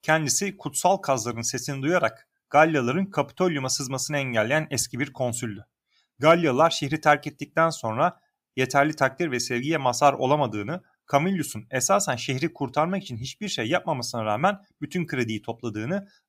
Kendisi kutsal kazların sesini duyarak Gallyaların Kapitolyuma sızmasını engelleyen eski bir konsüldü. Galyalılar şehri terk ettikten sonra yeterli takdir ve sevgiye mazhar olamadığını, Camillus'un esasen şehri kurtarmak için hiçbir şey yapmamasına rağmen bütün krediyi topladığını,